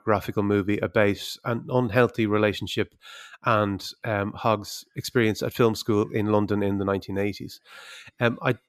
movie about an unhealthy relationship and um, Hogg's experience at film school in London in the 1980s. Um, I